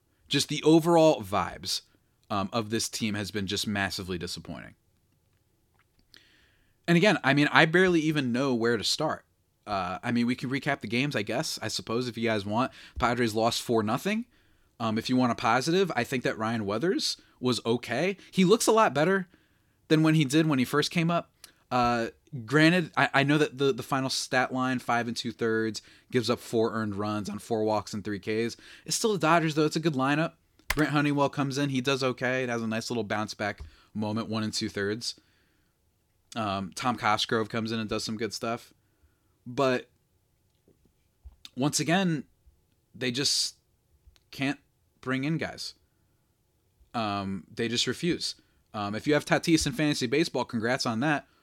Just the overall vibes um, of this team has been just massively disappointing. And again, I mean, I barely even know where to start. Uh, I mean, we can recap the games, I guess. I suppose if you guys want, Padres lost four um, nothing. If you want a positive, I think that Ryan Weathers was okay. He looks a lot better than when he did when he first came up. Uh granted I, I know that the the final stat line, five and two thirds, gives up four earned runs on four walks and three K's. It's still the Dodgers though. It's a good lineup. Brent Honeywell comes in, he does okay, it has a nice little bounce back moment, one and two thirds. Um Tom Cosgrove comes in and does some good stuff. But once again, they just can't bring in guys. Um they just refuse. Um if you have Tatis in fantasy baseball, congrats on that.